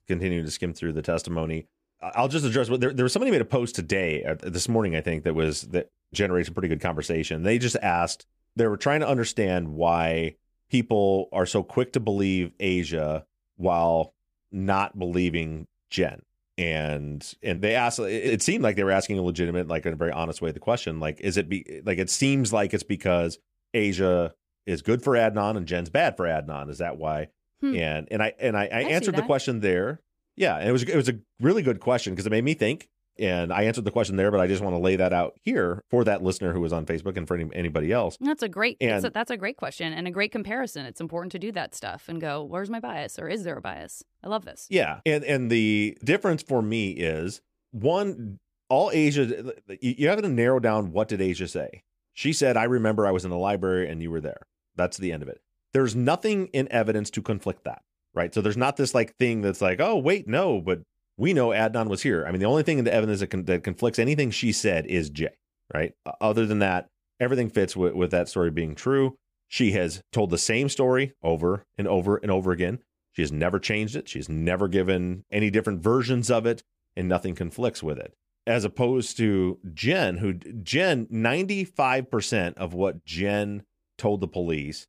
continuing to skim through the testimony. I'll just address what there, there was. Somebody made a post today, uh, this morning, I think, that was that generates a pretty good conversation. They just asked; they were trying to understand why people are so quick to believe Asia while not believing Jen and and they asked it seemed like they were asking a legitimate like in a very honest way the question like is it be like it seems like it's because Asia is good for Adnan and Jen's bad for Adnan. is that why hmm. and and I and I, I, I answered the question there yeah and it was it was a really good question because it made me think and I answered the question there but I just want to lay that out here for that listener who was on Facebook and for any, anybody else. That's a great and, that's, a, that's a great question and a great comparison. It's important to do that stuff and go, "Where's my bias or is there a bias?" I love this. Yeah. And and the difference for me is one all Asia you have to narrow down what did Asia say? She said, "I remember I was in the library and you were there." That's the end of it. There's nothing in evidence to conflict that. Right? So there's not this like thing that's like, "Oh, wait, no, but we know Adnan was here. I mean, the only thing in the evidence that conflicts anything she said is Jay, right? Other than that, everything fits with, with that story being true. She has told the same story over and over and over again. She has never changed it, she's never given any different versions of it, and nothing conflicts with it. As opposed to Jen, who, Jen, 95% of what Jen told the police,